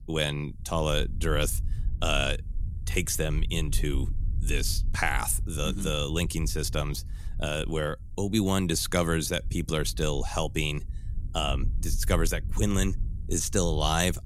when Tala Durath, uh takes them into this path, the mm-hmm. the linking systems uh, where Obi Wan discovers that people are still helping, um, discovers that Quinlan is still alive.